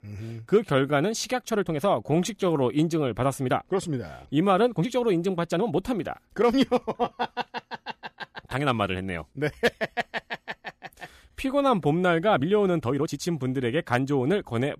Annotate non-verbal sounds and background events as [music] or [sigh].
그 결과는 식약처를 통해서 공식적으로 인증을 받았습니다. 그렇습니다. 이 말은 공식적으로 인증받지 않으면 못합니다. 그럼요. [laughs] 당연한 말을 했네요. 네. [laughs] 피곤한 봄날과 밀려오는 더위로 지친 분들에게 간조언을 권해